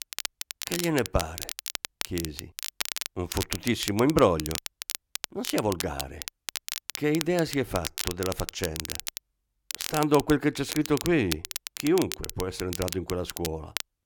«Che gliene pare?» chiesi. «Un fottutissimo imbroglio!» «Non sia volgare!» «Che idea si è fatto della faccenda?» «Stando a quel che c'è scritto qui...» Chiunque può essere entrato in quella scuola,